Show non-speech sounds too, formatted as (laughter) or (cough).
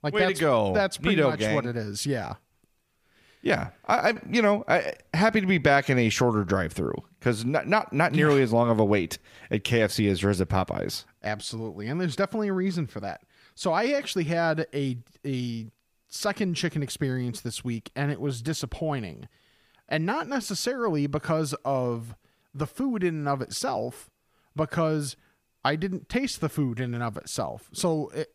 Like Way that's to go. that's pretty Nito much gang. what it is. Yeah, yeah. I'm you know I happy to be back in a shorter drive through because not not not nearly (laughs) as long of a wait at KFC as there is at Popeyes. Absolutely, and there's definitely a reason for that. So I actually had a a second chicken experience this week, and it was disappointing, and not necessarily because of the food in and of itself because i didn't taste the food in and of itself so